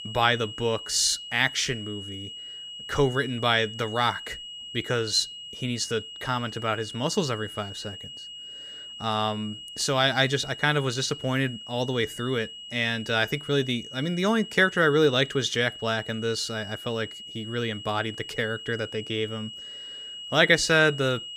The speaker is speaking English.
by the books action movie co written by The Rock because he needs to comment about his muscles every five seconds. Um, so I, I just, I kind of was disappointed all the way through it. And uh, I think really the, I mean, the only character I really liked was Jack Black in this. I, I felt like he really embodied the character that they gave him. Like I said, the